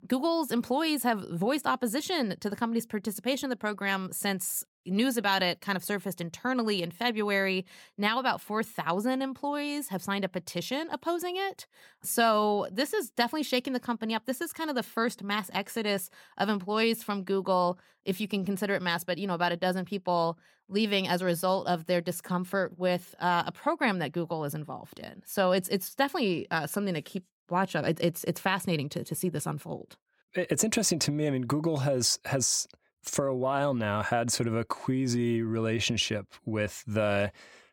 Google's employees have voiced opposition to the company's participation in the program since. News about it kind of surfaced internally in February. Now, about four thousand employees have signed a petition opposing it. So this is definitely shaking the company up. This is kind of the first mass exodus of employees from Google, if you can consider it mass, but you know about a dozen people leaving as a result of their discomfort with uh, a program that Google is involved in so it's it's definitely uh, something to keep watch of it, it's It's fascinating to to see this unfold. It's interesting to me. I mean, google has has for a while now, had sort of a queasy relationship with the